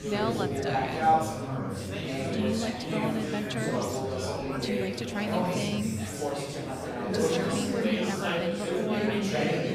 now let's dive in. Do you like to go on adventures? Do you like to try new things? To journey where you've never been before.